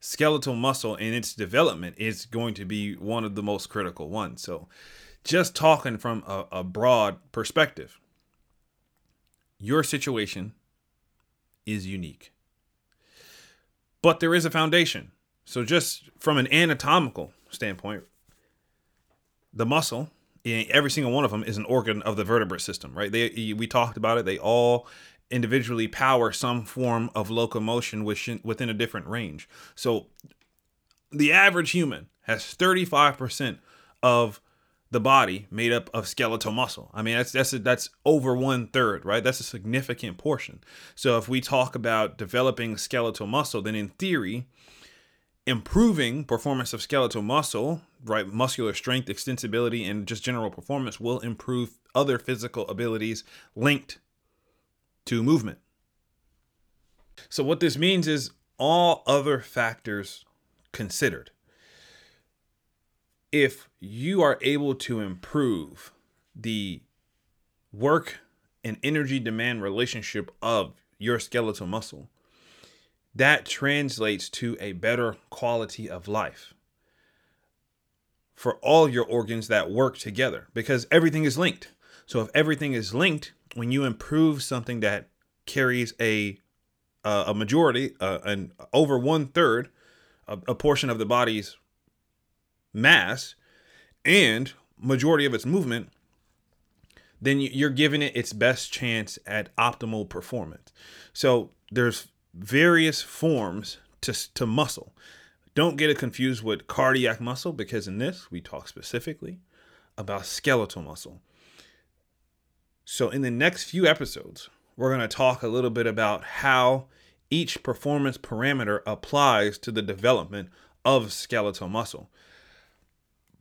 skeletal muscle and its development is going to be one of the most critical ones. So, just talking from a, a broad perspective, your situation is unique, but there is a foundation. So, just from an anatomical standpoint the muscle in every single one of them is an organ of the vertebrate system right they we talked about it they all individually power some form of locomotion within a different range so the average human has 35% of the body made up of skeletal muscle i mean that's that's that's over one third right that's a significant portion so if we talk about developing skeletal muscle then in theory Improving performance of skeletal muscle, right? Muscular strength, extensibility, and just general performance will improve other physical abilities linked to movement. So, what this means is all other factors considered. If you are able to improve the work and energy demand relationship of your skeletal muscle, that translates to a better quality of life for all your organs that work together, because everything is linked. So, if everything is linked, when you improve something that carries a uh, a majority, uh, an over one third, a portion of the body's mass and majority of its movement, then you're giving it its best chance at optimal performance. So, there's Various forms to, to muscle don't get it confused with cardiac muscle because in this we talk specifically about skeletal muscle. So, in the next few episodes, we're going to talk a little bit about how each performance parameter applies to the development of skeletal muscle.